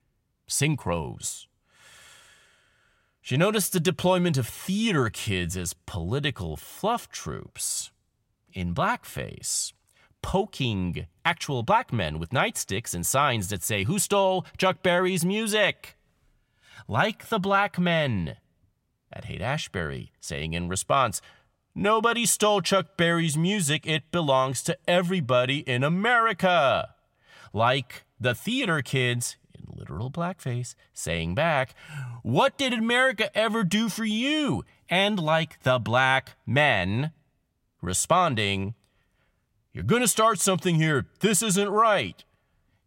synchros. She noticed the deployment of theater kids as political fluff troops in blackface, poking actual black men with nightsticks and signs that say, Who stole Chuck Berry's music? Like the black men at Haight Ashbury, saying in response, Nobody stole Chuck Berry's music, it belongs to everybody in America. Like the theater kids. Literal blackface saying back, What did America ever do for you? And like the black men responding, You're going to start something here. This isn't right.